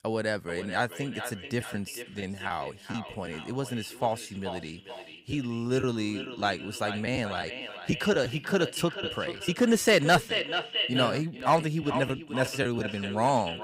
Or whatever. And I think it's a difference than how he pointed. It wasn't his false humility. He literally like was like, Man, like he could have he could have took the praise. He couldn't have said nothing. You know, yeah. he, I don't think he would never necessarily would have been wrong.